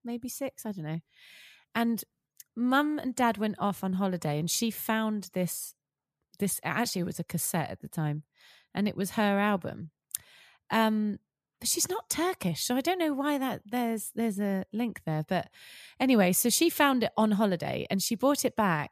maybe 6 i don't know and mum and dad went off on holiday and she found this this actually it was a cassette at the time and it was her album um but she's not Turkish, so I don't know why that there's there's a link there. But anyway, so she found it on holiday and she brought it